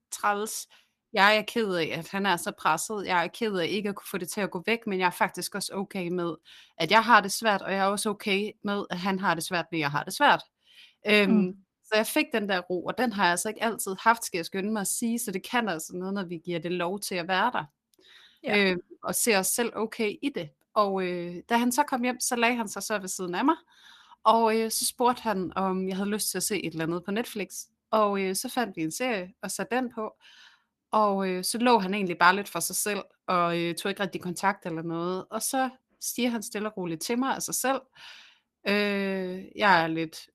træls, jeg er ked af, at han er så presset, jeg er ked af at ikke at kunne få det til at gå væk, men jeg er faktisk også okay med, at jeg har det svært, og jeg er også okay med, at han har det svært, men jeg har det svært. Øhm, mm. Så jeg fik den der ro, og den har jeg altså ikke altid haft, skal jeg skynde mig at sige, så det kan altså noget, når vi giver det lov til at være der, yeah. øhm, og ser os selv okay i det. Og øh, da han så kom hjem, så lagde han sig så ved siden af mig, og øh, så spurgte han, om jeg havde lyst til at se et eller andet på Netflix. Og øh, så fandt vi en serie og satte den på, og øh, så lå han egentlig bare lidt for sig selv, og øh, tog ikke rigtig kontakt eller noget, og så siger han stille og roligt til mig af sig selv, øh, jeg er lidt